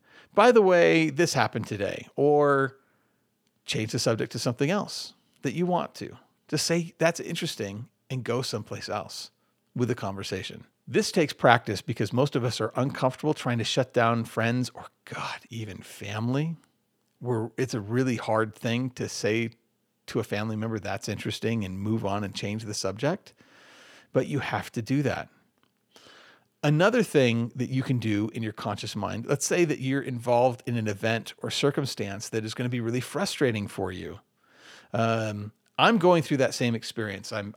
By the way, this happened today. Or change the subject to something else that you want to. Just say, that's interesting, and go someplace else with the conversation. This takes practice because most of us are uncomfortable trying to shut down friends or, God, even family. We're, it's a really hard thing to say to a family member that's interesting and move on and change the subject but you have to do that another thing that you can do in your conscious mind let's say that you're involved in an event or circumstance that is going to be really frustrating for you um, i'm going through that same experience I'm,